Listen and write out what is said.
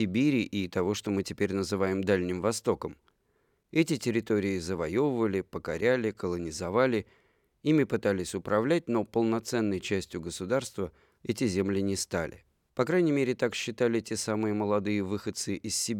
и того, что мы теперь называем Дальним Востоком. Эти территории завоевывали, покоряли, колонизовали, ими пытались управлять, но полноценной частью государства эти земли не стали. По крайней мере, так считали те самые молодые выходцы из